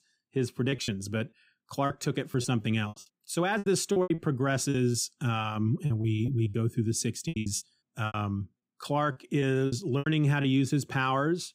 his predictions but clark took it for something else so as this story progresses um, and we, we go through the 60s um, clark is learning how to use his powers